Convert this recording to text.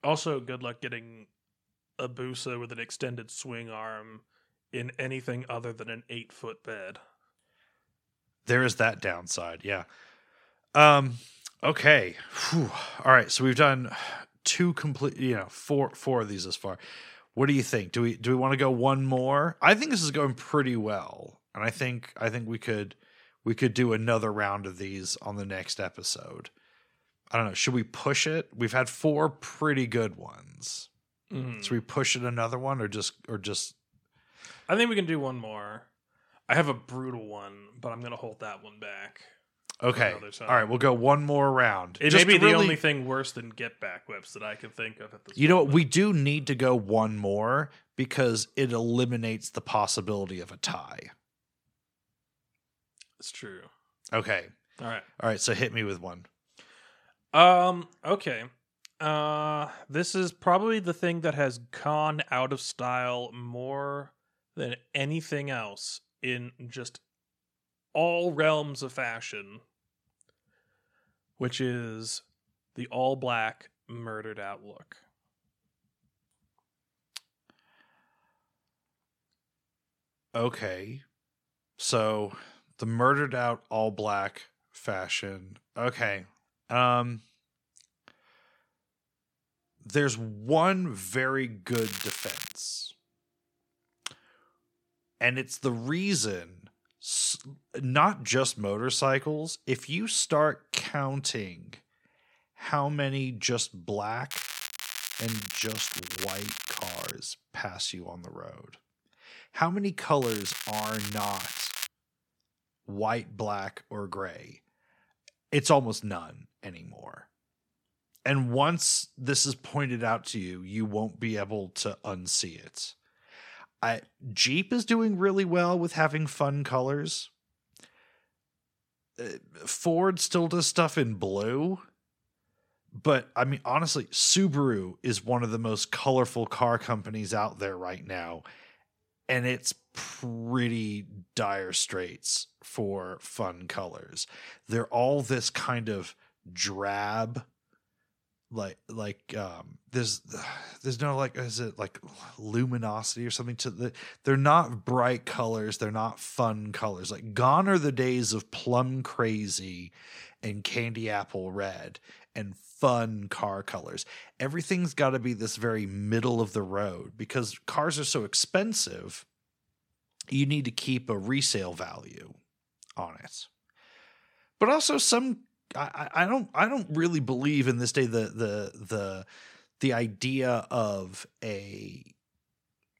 also good luck getting a busa with an extended swing arm in anything other than an eight foot bed there is that downside yeah um okay Whew. all right so we've done Two complete you know four four of these as far, what do you think do we do we want to go one more? I think this is going pretty well, and I think I think we could we could do another round of these on the next episode. I don't know should we push it? We've had four pretty good ones. Mm. Should we push it another one or just or just I think we can do one more. I have a brutal one, but I'm gonna hold that one back. Okay. All right. We'll go one more round. It just may be really... the only thing worse than get back whips that I can think of at this. You know what? We do need to go one more because it eliminates the possibility of a tie. That's true. Okay. All right. All right. So hit me with one. Um. Okay. Uh. This is probably the thing that has gone out of style more than anything else in just all realms of fashion which is the all black murdered out look okay so the murdered out all black fashion okay um there's one very good defense and it's the reason not just motorcycles. If you start counting how many just black and just white cars pass you on the road, how many colors are not white, black, or gray? It's almost none anymore. And once this is pointed out to you, you won't be able to unsee it. Uh, Jeep is doing really well with having fun colors. Uh, Ford still does stuff in blue. But I mean, honestly, Subaru is one of the most colorful car companies out there right now. And it's pretty dire straits for fun colors. They're all this kind of drab. Like like um, there's there's no like is it like luminosity or something to the they're not bright colors they're not fun colors like gone are the days of plum crazy and candy apple red and fun car colors everything's got to be this very middle of the road because cars are so expensive you need to keep a resale value on it but also some. I, I don't I don't really believe in this day the the the the idea of a